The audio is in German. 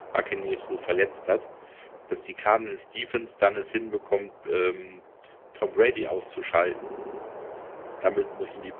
Buccaneers, wohl verletzt hat, dass die Cardinals Defense dann es hinbekommt, ähm, Tom Brady auszuschalten. Damit müssen die